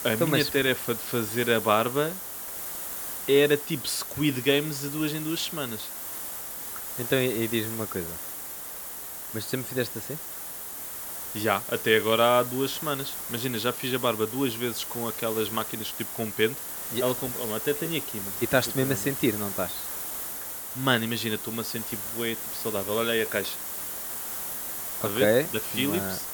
então, minha mas... tarefa de fazer a barba... Era tipo Squid Games de duas em duas semanas. Então, e, e diz-me uma coisa. Mas tu me fizeste assim? Já, até agora há duas semanas. Imagina, já fiz a barba duas vezes com aquelas máquinas, tipo, com pente. E... Ela compra. Até tenho aqui, mano. E estás-te mesmo a me sentir, mal. não estás? Mano, imagina, tu me a sentir, bué, tipo, saudável. Olha aí a caixa. A ok. Ver? Da Philips. Uma...